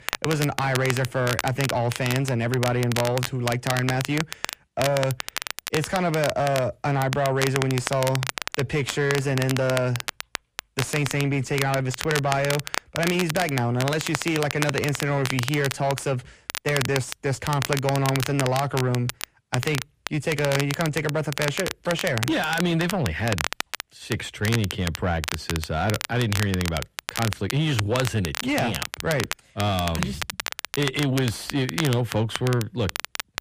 it was an eye raiser for I think all fans and everybody involved who liked Tyron Matthew. Uh It's kind of a, a an eyebrow raiser when you saw the pictures and then the the same thing being taken out of his Twitter bio. But I mean, he's back now. And unless you see like another incident or if you hear talks of there this this conflict going on within the locker room, I think. You take a, you kind of take a breath of fresh air. Yeah, I mean, they've only had six training camp practices. I, don't, I didn't hear anything about conflict. He just wasn't at camp, yeah, right? Um just, it, it was, it, you know, folks were look.